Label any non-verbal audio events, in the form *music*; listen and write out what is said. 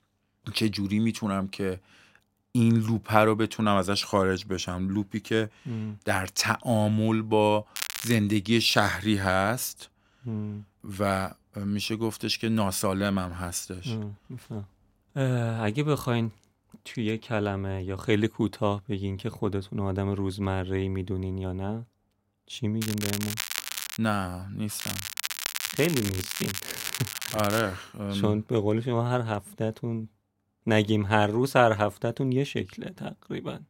چه جوری میتونم که این لوپه رو بتونم ازش خارج بشم لوپی که در تعامل با زندگی شهری هست و میشه گفتش که ناسالم هم هستش اگه بخواین توی کلمه یا خیلی کوتاه بگین که خودتون آدم روزمره ای می میدونین یا نه چی میگین بهمون نه نیستم خیلی نیستین آره *applause* *applause* ام... چون به قول شما هر هفته تون نگیم هر روز هر هفته تون یه شکله تقریبا